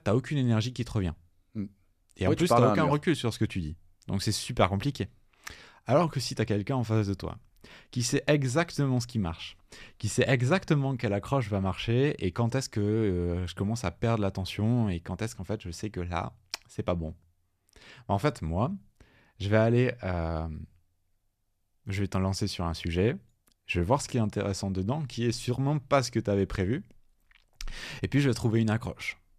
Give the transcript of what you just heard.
t'as aucune énergie qui te revient mmh. et en ouais, plus tu t'as aucun l'air. recul sur ce que tu dis donc c'est super compliqué alors que si tu as quelqu'un en face de toi qui sait exactement ce qui marche qui sait exactement quelle accroche va marcher et quand est-ce que euh, je commence à perdre l'attention et quand est-ce qu'en fait je sais que là c'est pas bon en fait moi je vais aller euh... je vais t'en lancer sur un sujet je vais voir ce qui est intéressant dedans qui est sûrement pas ce que tu avais prévu et puis je vais trouver une accroche.